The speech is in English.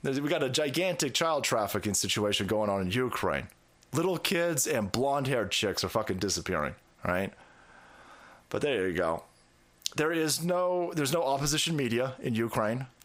there's, We got a gigantic child trafficking situation going on in Ukraine. Little kids and blonde-haired chicks are fucking disappearing, right? But there you go. There is no, there's no opposition media in Ukraine.